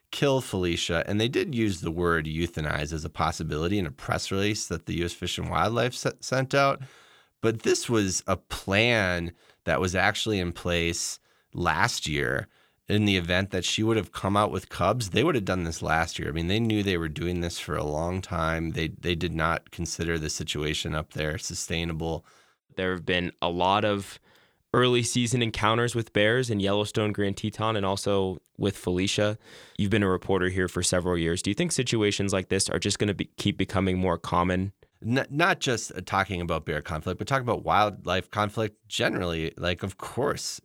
kill Felicia and they did use the word euthanize as a possibility in a press release that the US Fish and Wildlife sent out but this was a plan that was actually in place last year in the event that she would have come out with cubs they would have done this last year i mean they knew they were doing this for a long time they they did not consider the situation up there sustainable there have been a lot of Early season encounters with bears in Yellowstone Grand Teton and also with Felicia. You've been a reporter here for several years. Do you think situations like this are just going to be, keep becoming more common? Not, not just talking about bear conflict, but talking about wildlife conflict generally. Like, of course,